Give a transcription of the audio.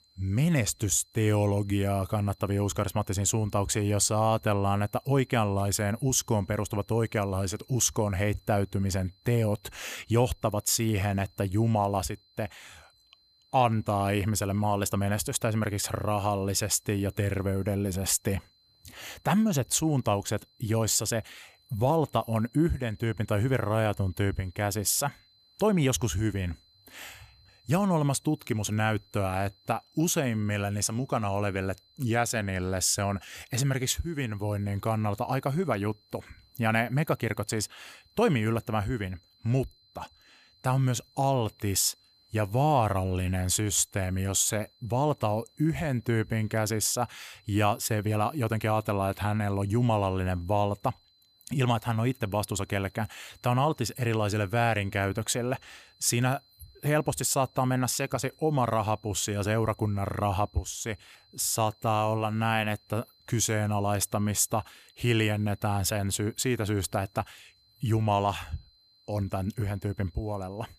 menestysteologiaa kannattavia uskarismaattisiin suuntauksiin, jossa saatellaan, että oikeanlaiseen uskoon perustuvat oikeanlaiset uskoon heittäytymisen teot johtavat siihen, että Jumala sitten antaa ihmiselle maallista menestystä esimerkiksi rahallisesti ja terveydellisesti. Tämmöiset suuntaukset, joissa se Valta on yhden tyypin tai hyvin rajatun tyypin käsissä. Toimii joskus hyvin. Ja on olemassa tutkimusnäyttöä, että useimmille niissä mukana oleville jäsenille se on esimerkiksi hyvinvoinnin kannalta aika hyvä juttu. Ja ne megakirkot siis toimii yllättävän hyvin. Mutta tämä on myös altis ja vaarallinen systeemi, jos se valta on yhden tyypin käsissä ja se vielä jotenkin ajatellaan, että hänellä on jumalallinen valta ilman, että hän on itse vastuussa kellekään. Tämä on altis erilaisille väärinkäytökselle. Siinä helposti saattaa mennä sekaisin se oma rahapussi ja seurakunnan rahapussi. Saattaa olla näin, että kyseenalaistamista hiljennetään sen siitä syystä, että Jumala on tämän yhden tyypin puolella.